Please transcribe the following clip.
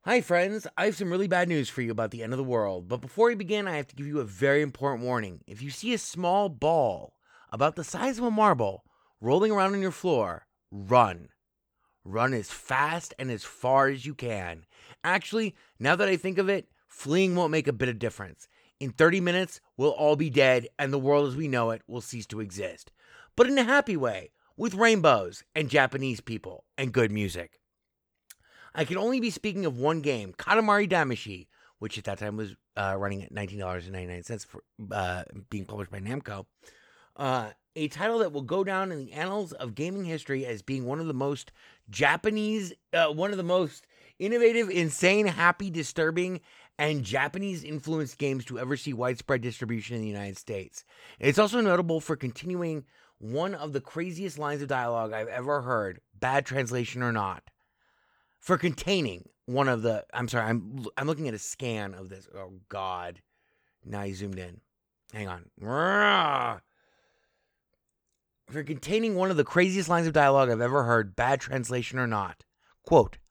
Hi friends, I have some really bad news for you about the end of the world. But before we begin, I have to give you a very important warning. If you see a small ball about the size of a marble rolling around on your floor, run. Run as fast and as far as you can. Actually, now that I think of it, fleeing won't make a bit of difference. In 30 minutes, we'll all be dead and the world as we know it will cease to exist. But in a happy way, with rainbows and Japanese people and good music. I can only be speaking of one game, Katamari Damashi, which at that time was uh, running at $19.99 for uh, being published by Namco, uh, a title that will go down in the annals of gaming history as being one of the most Japanese, uh, one of the most innovative, insane, happy, disturbing, and Japanese influenced games to ever see widespread distribution in the United States. It's also notable for continuing one of the craziest lines of dialogue I've ever heard, bad translation or not. For containing one of the I'm sorry, I'm I'm looking at a scan of this. Oh god. Now you zoomed in. Hang on. For containing one of the craziest lines of dialogue I've ever heard, bad translation or not, quote,